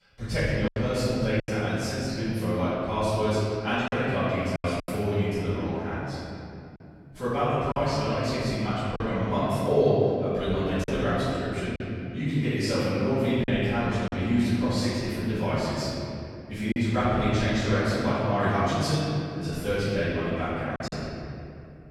protecting your personal data and sensitive info like passwords and credit card details from falling into the wrong hands. For about the price of an ITFC match program a month or a Blue Monday Telegram subscription, you can get yourself a NordVPN account which can be used across six different devices. If you need to rapidly change direction like Amari Hutchinson, there's a 30 day money back guarantee.